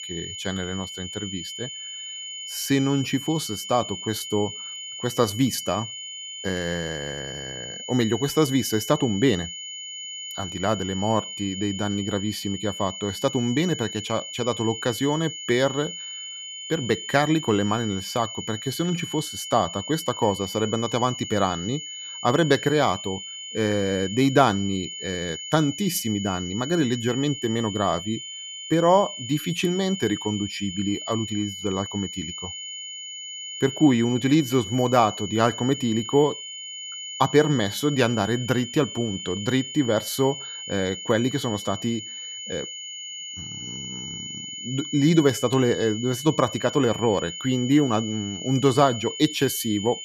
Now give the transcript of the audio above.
che c'è nelle nostre interviste, se non ci fosse stato questo, questa svista, eh, o meglio, questa svista è stato un bene. Al di là delle morti, dei danni gravissimi che ha fatto, è stato un bene perché ci ha, ci ha dato l'occasione: per, per beccarli con le mani nel sacco, perché se non ci fosse stata, questa cosa sarebbe andata avanti per anni. Avrebbe creato eh, dei danni, eh, tantissimi danni, magari leggermente meno gravi, però difficilmente riconducibili all'utilizzo dell'alco metilico. Per cui un utilizzo smodato di alco metilico ha permesso di andare dritti al punto, dritti verso eh, quelli che sono stati... Eh, d- lì dove è, stato le, dove è stato praticato l'errore, quindi una, un dosaggio eccessivo,